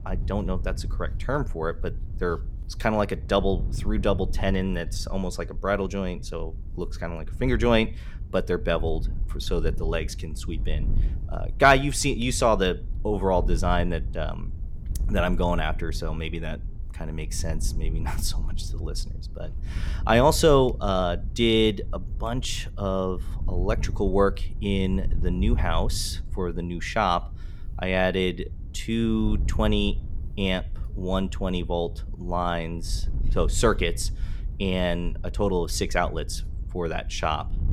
I don't know if that's the correct term for it, but they're. It's kind of like a double through double tenon. That's almost like a bridle joint. So looks kind of like a finger joint, but they're beveled for, so that the legs can sweep in. Uh, Guy, you've seen you saw the overall design that um, that I'm going after. So maybe that kind of makes sense. Maybe not so much to the listeners. But I also uh, did a bunch of electrical work in the new house for the new shop. I added two twenty amp 120 volt lines so circuits and a total of six outlets for that shop